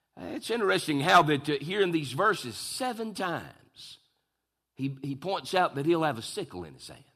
Uh, it's interesting how that uh, here in these verses, seven times he, he points out that he'll have a sickle in his